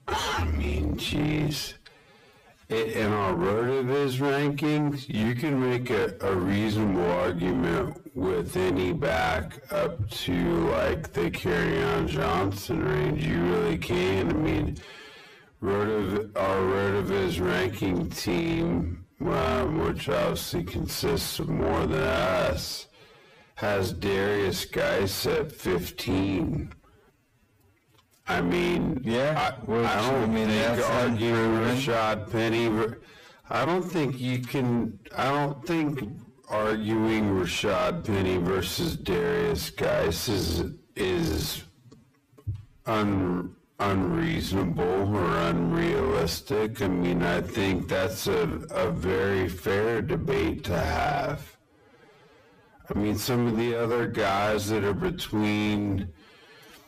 I mean, geez. in our Rotoviz rankings, you can make a, a reasonable argument with any back up to like the Carry on Johnson range. You really can. I mean, road of, our Rotoviz ranking team, um, which obviously consists of more than us, has Darius Geis at fifteen. I mean, yeah, which, I don't I mean, think arguing intriguing. Rashad Penny. I don't think you can. I don't think arguing Rashad Penny versus Darius Geis is is unreasonable or unrealistic i mean i think that's a, a very fair debate to have i mean some of the other guys that are between